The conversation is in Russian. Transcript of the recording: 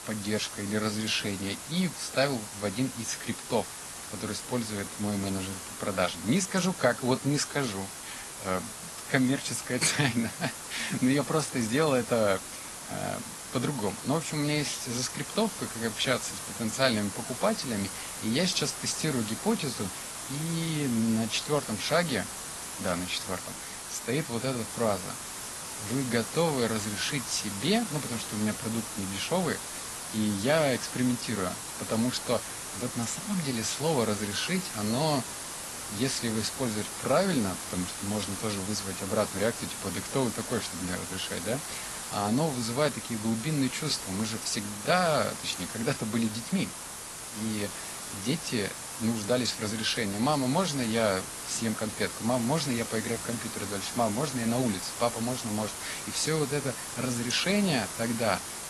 поддержку или разрешение и вставил в один из скриптов, который использует мой менеджер по продажам. Не скажу как, вот не скажу. Э, коммерческая тайна. Но я просто сделал это э, по-другому. Но, в общем, у меня есть заскриптовка, как общаться с потенциальными покупателями. И я сейчас тестирую гипотезу. И на четвертом шаге, да, на четвертом, стоит вот эта фраза вы готовы разрешить себе, ну, потому что у меня продукт не дешевый, и я экспериментирую, потому что вот на самом деле слово «разрешить», оно, если его использовать правильно, потому что можно тоже вызвать обратную реакцию, типа, да кто вы такой, чтобы не разрешать, да? А оно вызывает такие глубинные чувства. Мы же всегда, точнее, когда-то были детьми, и дети нуждались в разрешении. Мама, можно я съем конфетку? Мама, можно я поиграю в компьютер дальше? Мама, можно я на улице? Папа, можно, можно. И все вот это разрешение тогда,